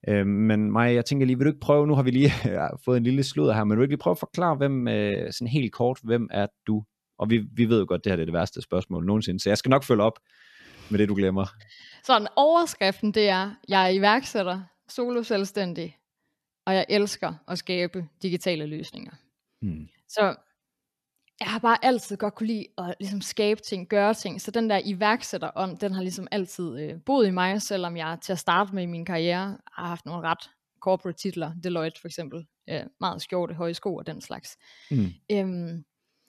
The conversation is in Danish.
Men mig, jeg tænker lige, vil du ikke prøve, nu har vi lige har fået en lille sludder her, men vil du ikke prøve at forklare, hvem, sådan helt kort, hvem er du? Og vi, vi ved jo godt, det her er det værste spørgsmål nogensinde, så jeg skal nok følge op med det, du glemmer. Sådan, overskriften det er, jeg er iværksætter, selvstændig, og jeg elsker at skabe digitale løsninger. Hmm. Så, jeg har bare altid godt kunne lide at ligesom skabe ting, gøre ting. Så den der iværksætterånd, den har ligesom altid øh, boet i mig, selvom jeg til at starte med i min karriere har haft nogle ret corporate titler. Deloitte for eksempel, ja, meget skjorte høje sko og den slags. Mm. Æm,